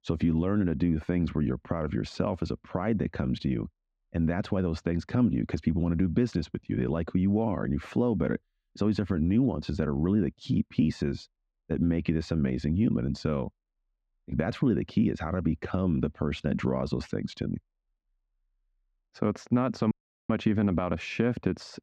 so if you learn to do things where you're proud of yourself is a pride that comes to you. And that's why those things come to you because people want to do business with you. They like who you are and you flow better. It's all these different nuances that are really the key pieces that make you this amazing human. And so that's really the key is how to become the person that draws those things to me. So it's not so much even about a shift. It's,